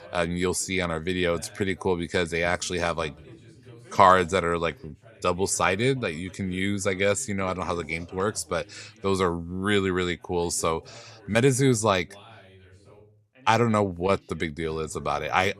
And um, you'll see on our video, it's pretty cool because they actually have like cards that are like double sided that you can use, I guess. You know, I don't know how the game works, but those are really, really cool. So, Metazoo's like, I don't know what the big deal is about it. I